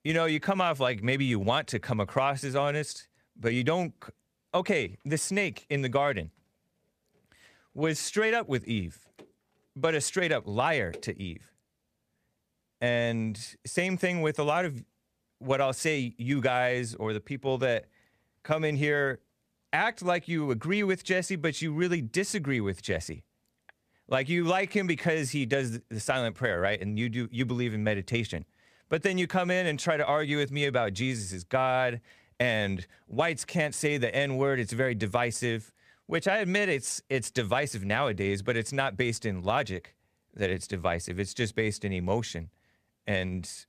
you know, you come off like maybe you want to come across as honest, but you don't. Okay, the snake in the garden was straight up with Eve but a straight up liar to Eve. And same thing with a lot of what I'll say you guys or the people that come in here act like you agree with Jesse but you really disagree with Jesse. Like you like him because he does the silent prayer, right? And you do you believe in meditation. But then you come in and try to argue with me about Jesus is God and white's can't say the n-word, it's very divisive which i admit it's, it's divisive nowadays, but it's not based in logic that it's divisive. it's just based in emotion. and